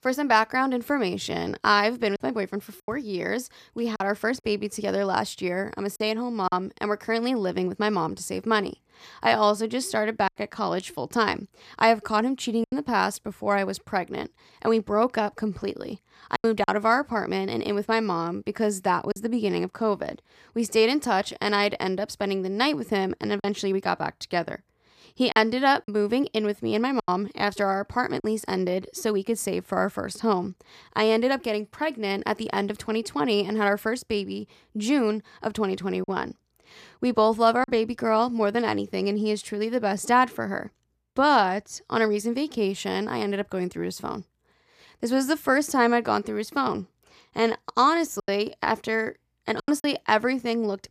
For some background information, I've been with my boyfriend for four years. We had our first baby together last year. I'm a stay at home mom, and we're currently living with my mom to save money. I also just started back at college full time. I have caught him cheating in the past before I was pregnant, and we broke up completely. I moved out of our apartment and in with my mom because that was the beginning of COVID. We stayed in touch, and I'd end up spending the night with him, and eventually we got back together. He ended up moving in with me and my mom after our apartment lease ended so we could save for our first home. I ended up getting pregnant at the end of 2020 and had our first baby, June of 2021. We both love our baby girl more than anything and he is truly the best dad for her. But, on a recent vacation, I ended up going through his phone. This was the first time I'd gone through his phone, and honestly, after and honestly, everything looked